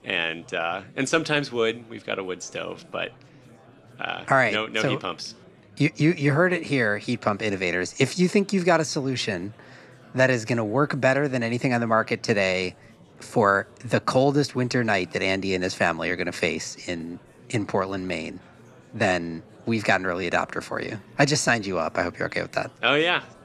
and uh and sometimes wood. We've got a wood stove, but uh all right. no no so heat pumps. You you you heard it here, heat pump innovators. If you think you've got a solution that is going to work better than anything on the market today for the coldest winter night that Andy and his family are going to face in in Portland, Maine, then we've gotten early adopter for you i just signed you up i hope you're okay with that oh yeah